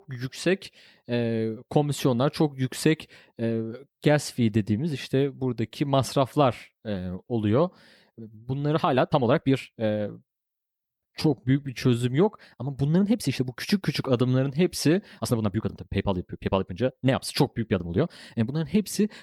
yüksek komisyonlar, çok yüksek gas fee dediğimiz işte buradaki masraflar oluyor. Bunları hala tam olarak bir... Çok büyük bir çözüm yok. Ama bunların hepsi işte bu küçük küçük adımların hepsi. Aslında bunlar büyük adım tabii. PayPal yapıyor, PayPal yapınca ne yapsın? çok büyük bir adım oluyor. Yani bunların hepsi